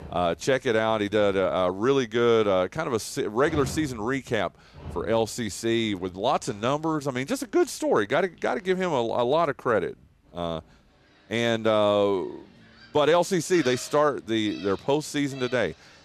uh, check it out he did a, a really good uh, kind of a se- regular season recap for LCC with lots of numbers I mean just a good story got got to give him a, a lot of credit uh, and uh, but LCC they start the their postseason today